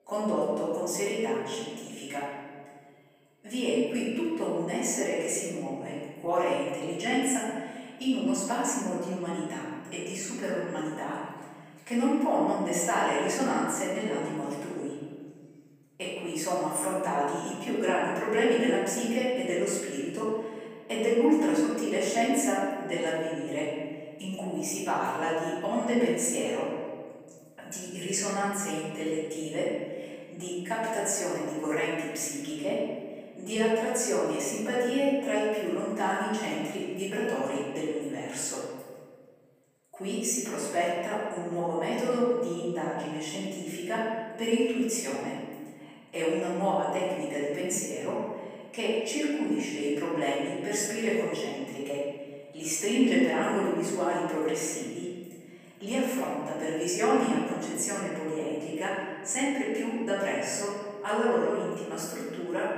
condotto con serietà scientifica. Vi è qui tutto un essere che si muove, cuore e intelligenza, in uno spasimo di umanità e di superumanità, che non può non destare risonanze nell'animo altrui. E qui sono affrontati i più gravi problemi della psiche e dello spirito e dell'ultrasottile scienza dell'avvenire, in cui si parla di onde pensiero, di risonanze intellettive, di captazione di correnti psichiche, di attrazioni e simpatie tra i più lontani centri vibratori dell'universo. Qui si prospetta un nuovo metodo di indagine scientifica per intuizione. È una nuova tecnica di pensiero che circuisce i problemi per spire concentriche, li stringe per angoli visuali progressivi, li affronta per visioni a concezione poliedrica sempre più da presso alla loro intima struttura